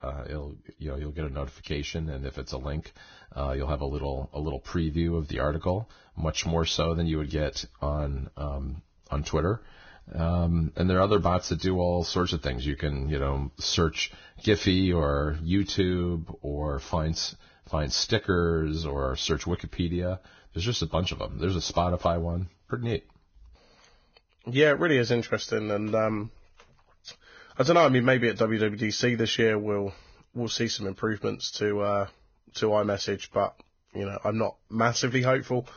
it you know you'll get a notification and if it's a link uh you'll have a little a little preview of the article much more so than you would get on um on twitter um and there are other bots that do all sorts of things you can you know search Giphy or youtube or find find stickers or search wikipedia it's just a bunch of them. There's a Spotify one, pretty neat. Yeah, it really is interesting and um, I don't know, I mean maybe at WWDC this year we'll we'll see some improvements to uh, to iMessage, but you know, I'm not massively hopeful.